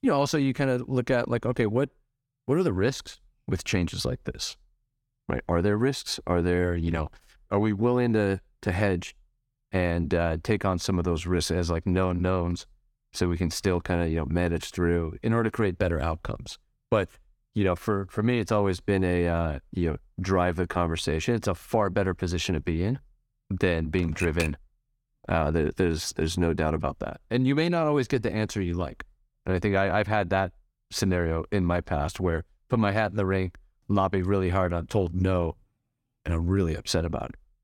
you know also you kind of look at like okay what what are the risks with changes like this right are there risks are there you know are we willing to to hedge and uh, take on some of those risks as like known knowns so we can still kind of you know manage through in order to create better outcomes but you know, for, for me, it's always been a uh, you know drive the conversation. It's a far better position to be in than being driven. Uh, there, there's there's no doubt about that. And you may not always get the answer you like. And I think I, I've had that scenario in my past where put my hat in the ring, lobby really hard, i told no, and I'm really upset about